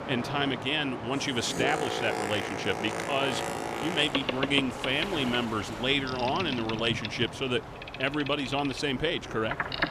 And time again once you've established that relationship, because you may be bringing family members later on in the relationship so that everybody's on the same page, correct?